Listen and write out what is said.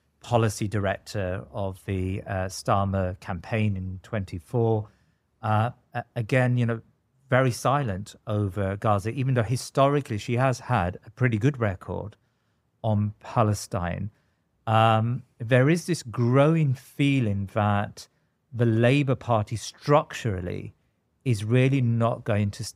policy director of the uh, Starmer campaign in 24. Uh, again, you know, very silent over Gaza, even though historically she has had a pretty good record on Palestine. Um, there is this growing feeling that the Labour Party structurally is really not going to